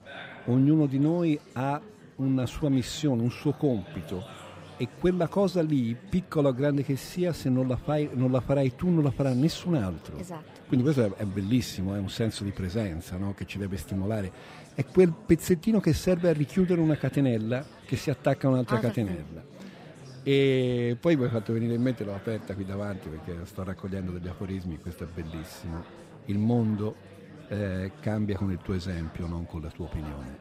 Ognuno di noi ha una sua missione, un suo compito. E quella cosa lì, piccola o grande che sia, se non la, fai, non la farai tu, non la farà nessun altro. Esatto. Quindi questo è bellissimo, è un senso di presenza no? che ci deve stimolare. È quel pezzettino che serve a richiudere una catenella che si attacca a un'altra ah, catenella. Certo. E poi voi fatto venire in mente l'ho aperta qui davanti, perché sto raccogliendo degli aforismi. Questo è bellissimo il mondo. Eh, cambia con il tuo esempio, non con la tua opinione.